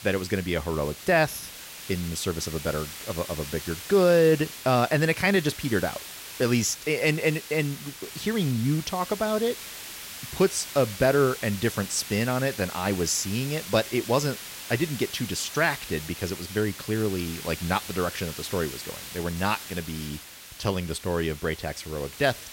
That it was going to be a heroic death in service of a better, of a, of a bigger good. Uh, and then it kind of just petered out. At least, and and and hearing you talk about it puts a better and different spin on it than i was seeing it but it wasn't i didn't get too distracted because it was very clearly like not the direction that the story was going they were not going to be telling the story of Braytax heroic death